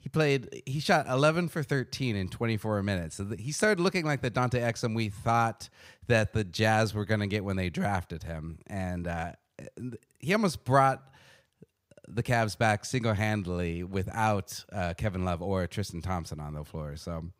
he played. He shot eleven for thirteen in twenty four minutes. So the, he started looking like the Dante Exum we thought that the Jazz were going to get when they drafted him, and uh, he almost brought the Cavs back single handedly without uh, Kevin Love or Tristan Thompson on the floor. So,